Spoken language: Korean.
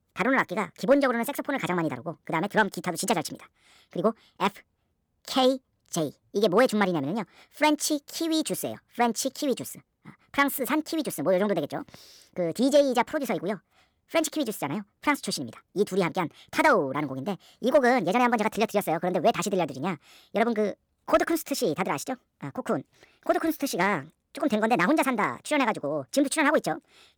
다루는 악기가 기본적으로는 색소폰을 가장 많이 다루고 그 다음에 드럼 기타도 진짜 잘 칩니다 그리고 F K J 이게 뭐의 준말이냐면요. 프렌치 키위 주스예요. 프렌치 키위 주스. 프랑스 산 키위 주스. 뭐요 정도 되겠죠. 그 dj이자 프로듀서이고요. 프렌치 키위 주스잖아요. 프랑스 출신입니다. 이 둘이 함께한 타다오라는 곡인데 이 곡은 예전에 한번 제가 들려 드렸어요. 그런데 왜 다시 들려 드리냐? 여러분 그 코드쿤스트 씨 다들 아시죠? 아, 코쿤. 코드쿤스트 씨가 조금 된 건데 나 혼자 산다 출연해가지고 지금도 출연하고 있죠.